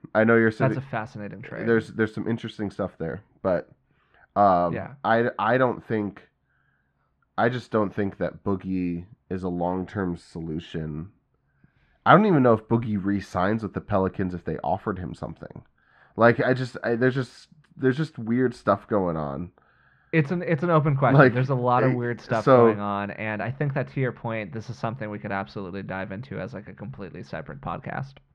I know you're saying that's a fascinating trade. There's there's some interesting stuff there, but um, yeah. I I don't think I just don't think that boogie is a long term solution. I don't even know if Boogie re-signs with the Pelicans if they offered him something. Like I just I, there's just there's just weird stuff going on. It's an it's an open question. Like, there's a lot of it, weird stuff so, going on and I think that to your point this is something we could absolutely dive into as like a completely separate podcast.